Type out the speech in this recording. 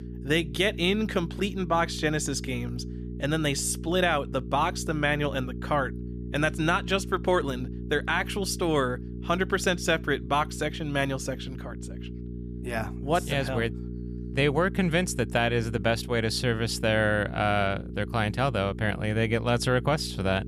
they get in complete and box genesis games and then they split out the box the manual and the cart and that's not just for portland their actual store 100% separate box section manual section cart section yeah what yeah, is weird they were convinced that that is the best way to service their uh their clientele though apparently they get lots of requests for that